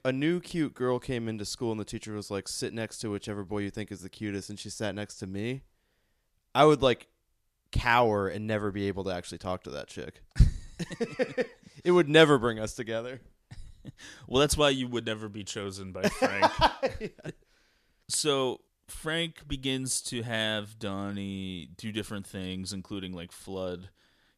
a new cute girl came into school and the teacher was like sit next to whichever boy you think is the cutest and she sat next to me, I would like cower and never be able to actually talk to that chick. it would never bring us together. Well, that's why you would never be chosen by Frank. yeah. So, Frank begins to have Donnie do different things including like flood